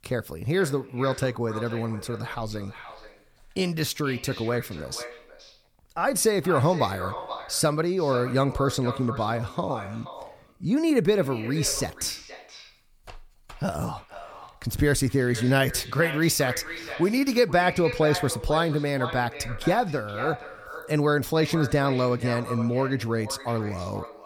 carefully and here's the real takeaway that everyone in sort of the housing industry took away from this i'd say if you're a home buyer somebody or a young person looking to buy a home you need a bit of a reset oh conspiracy theories unite great reset we need to get back to a place where supply and demand are back together and where inflation is down low again and mortgage rates are low